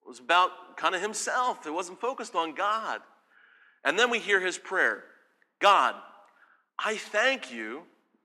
it was about kind of himself it wasn't focused on god and then we hear his prayer god i thank you